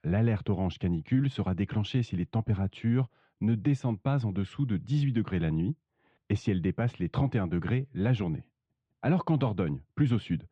l'alerte orange canicule sera déclenchée si les températures ne descendent pas en dessous de 18 degrés la nuit et si elles dépassent les 31 degrés la journée. Alors qu'en Dordogne, plus au sud,